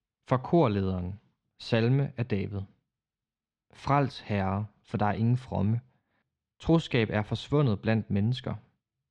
For korlederen salme af David. Frelts, herre, for der er ingen fromme. Troskab er forsvundet blandt mennesker.